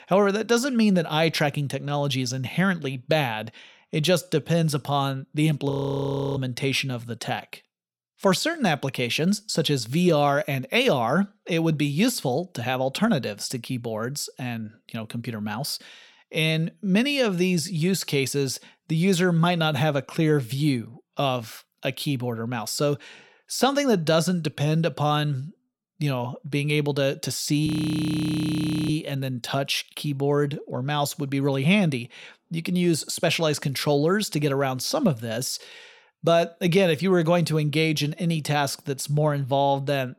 However, that doesn't mean that eye tracking technology is inherently bad. It just depends upon the implementation of the tech. For certain applications, such as VR and AR, it would be useful to have alternatives to keyboards and you know computer mouse. In many of these use cases, the user might not have a clear view of a keyboard or mouse. So something that doesn't depend upon you know being able to, to see and then touch keyboard or mouse would be really handy. You can use specialized controllers to get around some of this. But again, if you were going to engage in any task that's more involved than